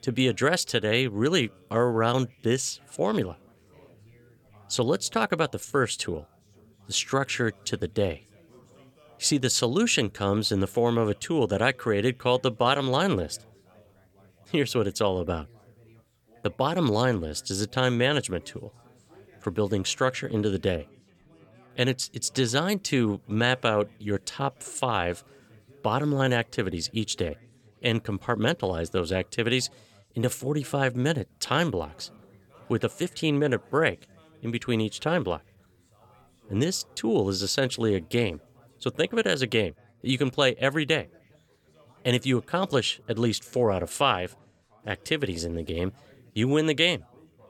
to be addressed today, really, are around this formula. So let's talk about the first tool, the structure to the day. You see, the solution comes in the form of a tool that I created called the bottom line list. Here's what it's all about the bottom line list is a time management tool. For building structure into the day. And it's, it's designed to map out your top five bottom line activities each day and compartmentalize those activities into 45 minute time blocks with a 15 minute break in between each time block. And this tool is essentially a game. So think of it as a game that you can play every day. And if you accomplish at least four out of five activities in the game, you win the game.